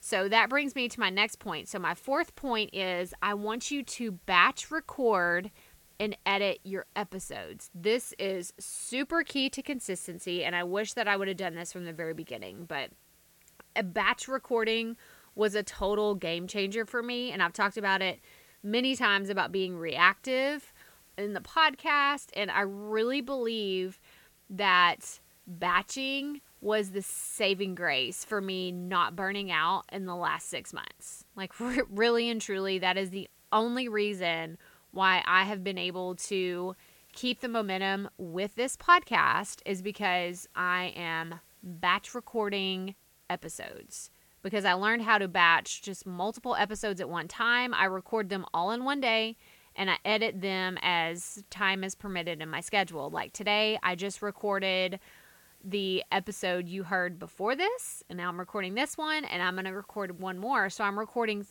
So that brings me to my next point. So, my fourth point is I want you to batch record and edit your episodes. This is super key to consistency. And I wish that I would have done this from the very beginning, but a batch recording was a total game changer for me. And I've talked about it many times about being reactive in the podcast. And I really believe that batching. Was the saving grace for me not burning out in the last six months. Like, really and truly, that is the only reason why I have been able to keep the momentum with this podcast is because I am batch recording episodes. Because I learned how to batch just multiple episodes at one time. I record them all in one day and I edit them as time is permitted in my schedule. Like, today I just recorded the episode you heard before this and now i'm recording this one and i'm going to record one more so i'm recording